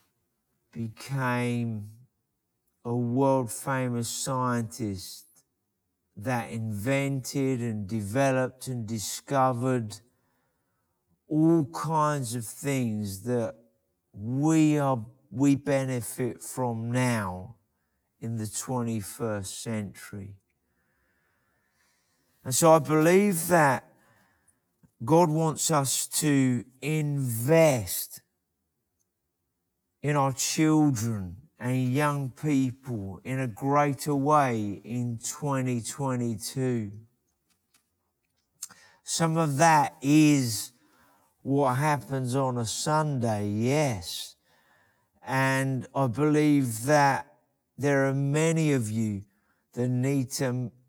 became a world famous scientist that invented and developed and discovered all kinds of things that we are we benefit from now in the 21st century and so i believe that god wants us to invest in our children and young people in a greater way in 2022 some of that is what happens on a sunday yes and i believe that there are many of you that need to